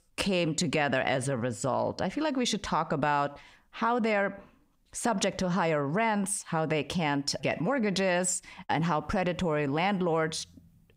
came together as a result. I feel like we should talk about how they're subject to higher rents, how they can't get mortgages, and how predatory landlords